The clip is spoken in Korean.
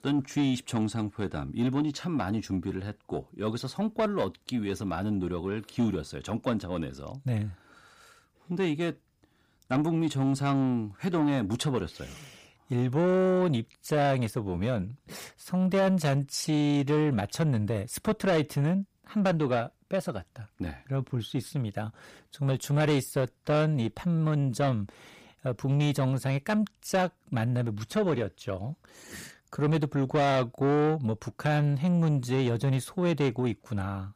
G20 정상 회담 일본이 참 많이 준비를 했고 여기서 성과를 얻기 위해서 많은 노력을 기울였어요 정권 자원에서. 네. 그런데 이게 남북미 정상 회동에 묻혀버렸어요. 일본 입장에서 보면 성대한 잔치를 마쳤는데 스포트라이트는 한반도가 뺏어갔다 여러 네. 볼수 있습니다. 정말 주말에 있었던 이 판문점 북미 정상의 깜짝 만남에 묻혀버렸죠. 그럼에도 불구하고 뭐 북한 핵 문제 여전히 소외되고 있구나.